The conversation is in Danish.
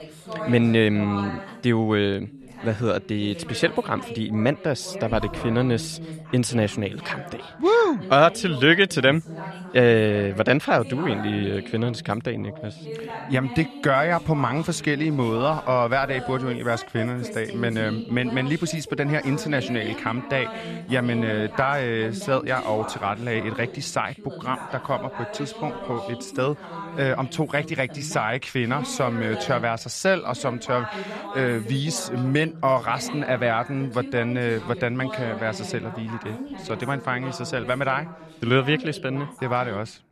men øhm, det er jo øh, hvad hedder det et specielt program, fordi i mandags der var det kvindernes internationale kampdag og tillykke til dem. Hvordan fejrer du egentlig kvindernes kampdag, Niklas? Jamen, det gør jeg på mange forskellige måder, og hver dag burde jo egentlig være kvindernes dag. Men, øh, men, men lige præcis på den her internationale kampdag, jamen, øh, der øh, sad jeg og tilrettelagde et rigtig sejt program, der kommer på et tidspunkt på et sted øh, om to rigtig, rigtig seje kvinder, som øh, tør være sig selv, og som tør øh, vise mænd og resten af verden, hvordan, øh, hvordan man kan være sig selv og ville i det. Så det var en fange i sig selv. Hvad med dig? Det lød virkelig spændende. Det var det også.